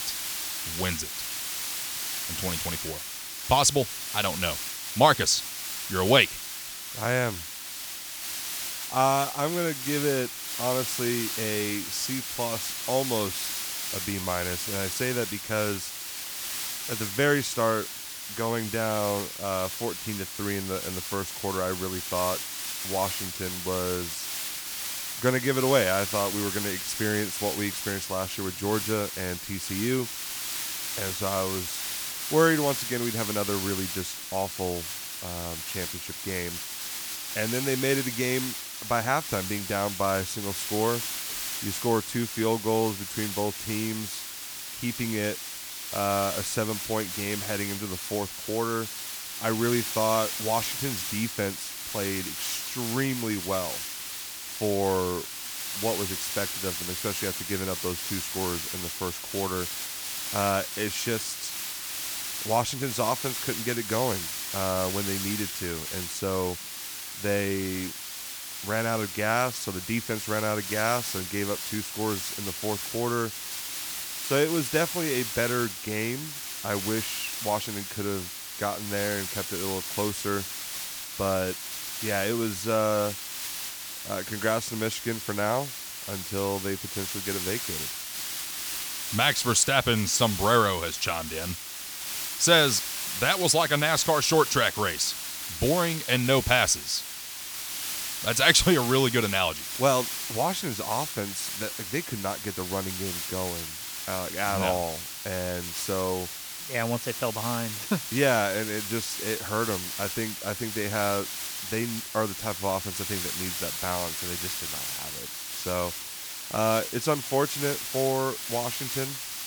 eight wins it in twenty twenty four possible i don't know Marcus you're awake i am uh i'm gonna give it honestly a c plus almost a b minus and i say that because at the very start, going down uh fourteen to three in the in the first quarter, I really thought Washington was Going to give it away. I thought we were going to experience what we experienced last year with Georgia and TCU. And so I was worried once again we'd have another really just awful um, championship game. And then they made it a game by halftime, being down by a single score. You score two field goals between both teams, keeping it uh, a seven point game heading into the fourth quarter. I really thought Washington's defense played extremely well. For what was expected of them, especially after giving up those two scores in the first quarter. Uh, it's just Washington's offense couldn't get it going uh, when they needed to. And so they ran out of gas. So the defense ran out of gas and gave up two scores in the fourth quarter. So it was definitely a better game. I wish Washington could have gotten there and kept it a little closer. But yeah, it was. Uh, uh, congrats to michigan for now until they potentially get it vacated max verstappen's sombrero has chimed in says that was like a nascar short track race boring and no passes that's actually a really good analogy well washington's offense that like they could not get the running game going like, at no. all and so yeah once they fell behind yeah and it just it hurt them i think i think they had they are the type of offense I think that needs that balance and they just did not have it. So uh it's unfortunate for Washington.